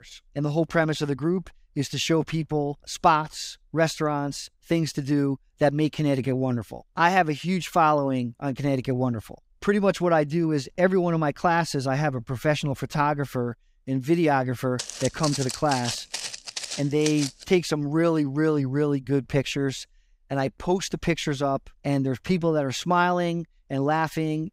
And the whole premise of the group is to show people spots, restaurants, things to do that make Connecticut wonderful. I have a huge following on Connecticut Wonderful. Pretty much what I do is every one of my classes, I have a professional photographer and videographer that come to the class. And they take some really, really, really good pictures. And I post the pictures up, and there's people that are smiling and laughing